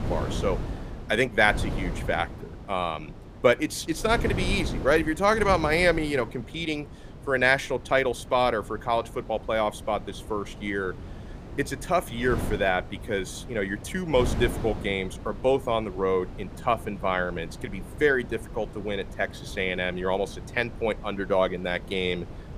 far. So, I think that's a huge factor, um, but it's it's not going to be easy, right? If you're talking about Miami, you know, competing for a national title spot or for a college football playoff spot this first year, it's a tough year for that because you know your two most difficult games are both on the road in tough environments. to be very difficult to win at Texas A&M. You're almost a ten point underdog in that game.